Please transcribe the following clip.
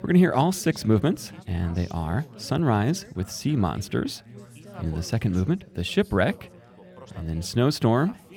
going to hear all six movements, and they are Sunrise with Sea Monsters, and then the second movement, The Shipwreck, and then Snowstorm,